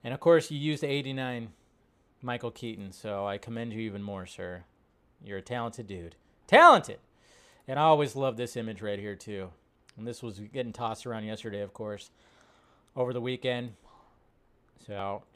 And of course, you used 89 Michael Keaton, so I commend you even more, sir. You're a talented dude. Talented. And I always love this image right here too. And this was getting tossed around yesterday, of course, over the weekend. So,